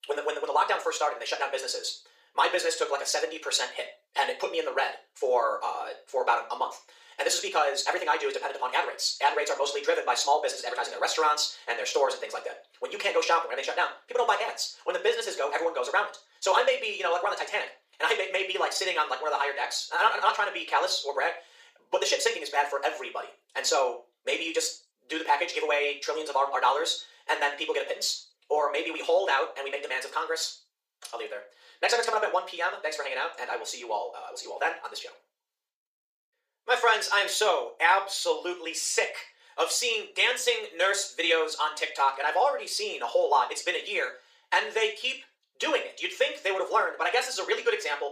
when the, when the when the lockdown first started and they shut down businesses, my business took like a 70 percent hit and it put me in the red for uh, for about a, a month. And this is because everything I do is dependent upon ad rates. Ad rates are mostly driven by small businesses advertising their restaurants and their stores and things like that. When you can't go shopping, when everything shut down, people don't buy ads. When the businesses go, everyone goes around it. So I may be, you know, like we're on the Titanic, and I may be like sitting on like one of the higher decks. I'm not trying to be callous or brag, but the ship sinking is bad for everybody. And so maybe you just. Do the package give away trillions of our, our dollars and then the people get a pittance or maybe we hold out and we make demands of Congress. I'll leave it there. Next segment's coming up at 1 p.m. Thanks for hanging out. And I will see you all. Uh, I will see you all then on this channel. My friends, I am so absolutely sick of seeing dancing nurse videos on TikTok. And I've already seen a whole lot. It's been a year. And they keep doing it. You'd think they would have learned, but I guess this is a really good example